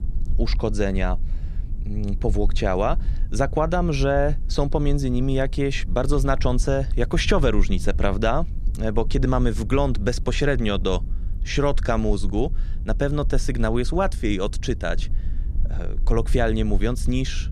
uszkodzenia powłok ciała. Zakładam, że są pomiędzy nimi jakieś bardzo znaczące jakościowe różnice, prawda? Bo kiedy mamy wgląd bezpośrednio do środka mózgu, na pewno te sygnały jest łatwiej odczytać, kolokwialnie mówiąc, niż.